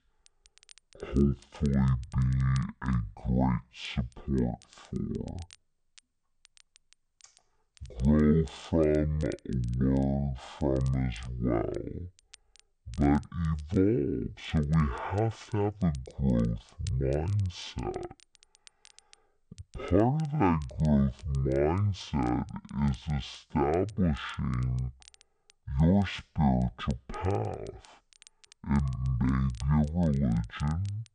hopefully be a great support for, grow from, learn from as well, but evolve. So we have to have a growth mindset. Part of that growth mindset is establishing your spiritual path. It may be a religion,